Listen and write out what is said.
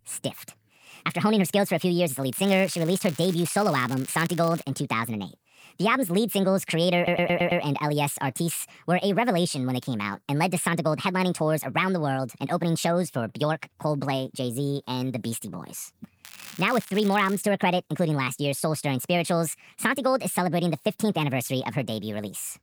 stiff after honing her skills for a few years as a lead singer, she released her debut solo album, Santi Gold, in 2008. The album's lead singles, "Creator" and "LES Artistes," were a revelation when they came out and led to Santi Gold headlining tours around the world and opening shows for Bjork, Coldplay, Jay-Z, and The Beastie Boys. Now, with three more albums to her credit, including last year's soul-stirring spirituals, Santi Gold is celebrating the 15th anniversary of her debut release.